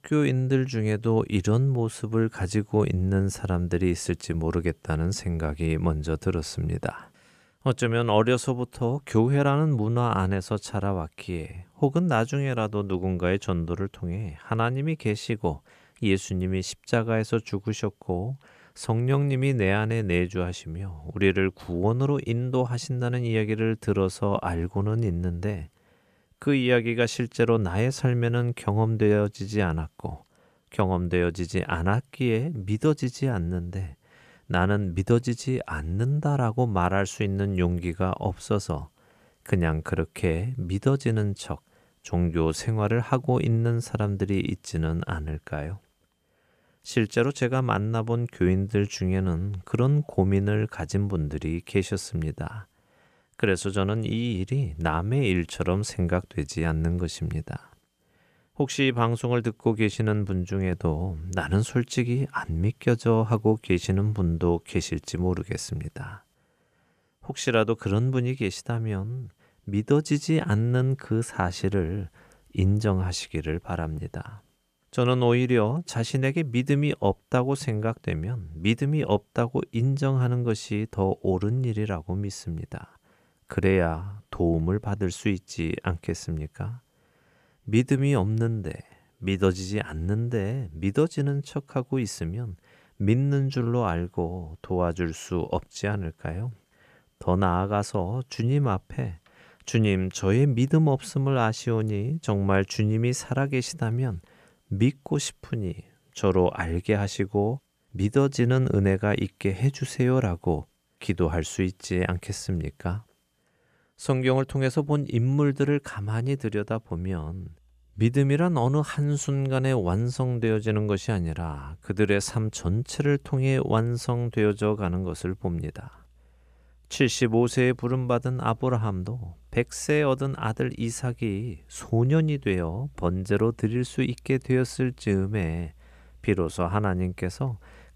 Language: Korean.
중에도 이런 모습을 가지고 있는 사람들이 있을지 모르겠다는 생각이 먼저 들었습니다. 어쩌면 어려서부터 교회라는 문화 안에서 자라왔기에 혹은 나중에라도 누군가의 전도를 통해 하나님이 계시고 예수님이 십자가에서 죽으셨고 성령님이 내 안에 내주하시며 우리를 구원으로 인도하신다는 이야기를 들어서 알고는 있는데 그 이야기가 실제로 나의 삶에는 경험되어지지 않았고 경험되어지지 않았기에 믿어지지 않는데 나는 믿어지지 않는다라고 말할 수 있는 용기가 없어서 그냥 그렇게 믿어지는 척 종교 생활을 하고 있는 사람들이 있지는 않을까요? 실제로 제가 만나본 교인들 중에는 그런 고민을 가진 분들이 계셨습니다. 그래서 저는 이 일이 남의 일처럼 생각되지 않는 것입니다. 혹시 방송을 듣고 계시는 분 중에도 나는 솔직히 안 믿겨져 하고 계시는 분도 계실지 모르겠습니다. 혹시라도 그런 분이 계시다면 믿어지지 않는 그 사실을 인정하시기를 바랍니다. 저는 오히려 자신에게 믿음이 없다고 생각되면 믿음이 없다고 인정하는 것이 더 옳은 일이라고 믿습니다. 그래야 도움을 받을 수 있지 않겠습니까? 믿음이 없는데 믿어지지 않는데 믿어지는 척하고 있으면 믿는 줄로 알고 도와줄 수 없지 않을까요? 더 나아가서 주님 앞에 주님 저의 믿음 없음을 아시오니 정말 주님이 살아 계시다면 믿고 싶으니, 저로 알게 하시고, 믿어지는 은혜가 있게 해주세요라고 기도할 수 있지 않겠습니까? 성경을 통해서 본 인물들을 가만히 들여다 보면, 믿음이란 어느 한순간에 완성되어지는 것이 아니라, 그들의 삶 전체를 통해 완성되어져 가는 것을 봅니다. 75세에 부른받은 아보라함도 100세에 얻은 아들 이삭이 소년이 되어 번제로 드릴 수 있게 되었을 즈음에 비로소 하나님께서